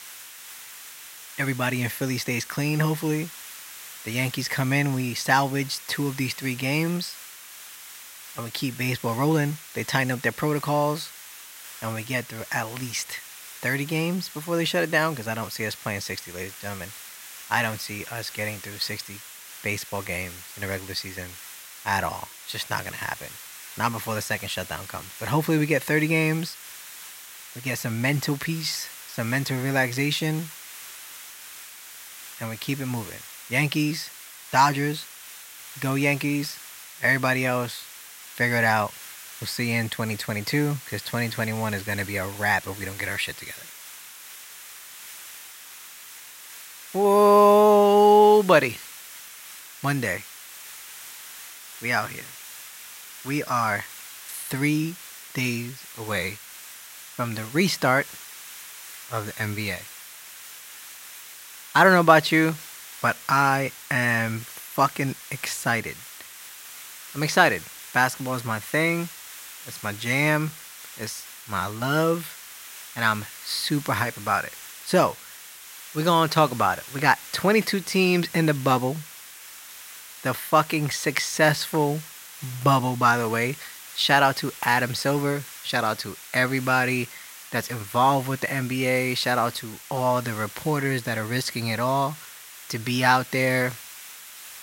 everybody in philly stays clean hopefully the yankees come in we salvage two of these three games and we keep baseball rolling. They tighten up their protocols. And we get through at least 30 games before they shut it down. Because I don't see us playing 60, ladies and gentlemen. I don't see us getting through 60 baseball games in a regular season at all. It's just not going to happen. Not before the second shutdown comes. But hopefully we get 30 games. We get some mental peace. Some mental relaxation. And we keep it moving. Yankees. Dodgers. Go Yankees. Everybody else figure it out we'll see you in 2022 because 2021 is going to be a wrap if we don't get our shit together whoa buddy monday we out here we are three days away from the restart of the nba i don't know about you but i am fucking excited i'm excited Basketball is my thing. It's my jam. It's my love. And I'm super hype about it. So we're going to talk about it. We got 22 teams in the bubble. The fucking successful bubble, by the way. Shout out to Adam Silver. Shout out to everybody that's involved with the NBA. Shout out to all the reporters that are risking it all to be out there.